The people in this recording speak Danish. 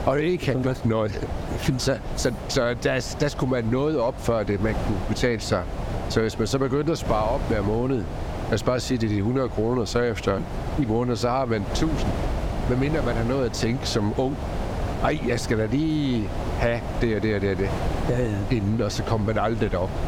Og det er ikke jeg kan godt kan... Så, så, så der, der, skulle man noget op, før det man kunne betale sig. Så hvis man så begyndte at spare op hver måned, at altså bare sige, at det er de 100 kroner, så efter i måneder, så har man 1000. Men minder man har noget at tænke som ung, oh, ej, jeg skal da lige have det og er, det og er, det og det. Ja, ja. Inden, mm. og så kom man aldrig derop.